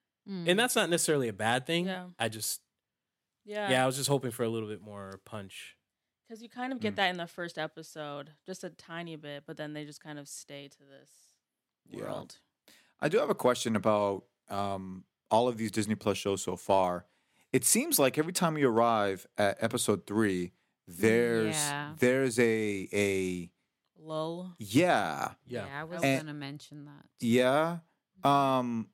point. and that's not necessarily a bad thing yeah. i just yeah yeah i was just hoping for a little bit more punch because you kind of get mm. that in the first episode just a tiny bit but then they just kind of stay to this world yeah. i do have a question about um, all of these disney plus shows so far it seems like every time you arrive at episode three there's yeah. there's a a Lull. Yeah. yeah, yeah. I was and gonna mention that. Too. Yeah. Um.